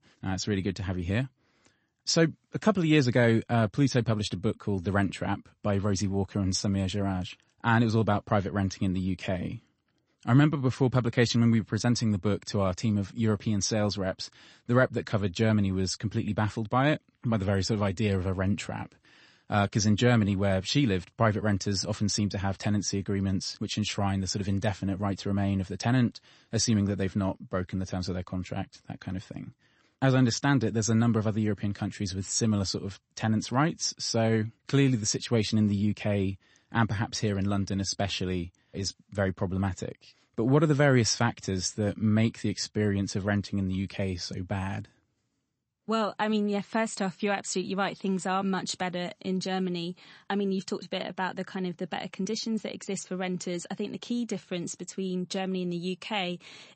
uh, it's really good to have you here so, a couple of years ago, uh, Pluto published a book called The Rent Trap by Rosie Walker and Samir Girage. And it was all about private renting in the UK. I remember before publication, when we were presenting the book to our team of European sales reps, the rep that covered Germany was completely baffled by it, by the very sort of idea of a rent trap. Because uh, in Germany, where she lived, private renters often seem to have tenancy agreements which enshrine the sort of indefinite right to remain of the tenant, assuming that they've not broken the terms of their contract, that kind of thing. As I understand it, there's a number of other European countries with similar sort of tenants' rights. So clearly, the situation in the UK and perhaps here in London, especially, is very problematic. But what are the various factors that make the experience of renting in the UK so bad? Well, I mean, yeah, first off, you're absolutely right, things are much better in Germany. I mean, you've talked a bit about the kind of the better conditions that exist for renters. I think the key difference between Germany and the UK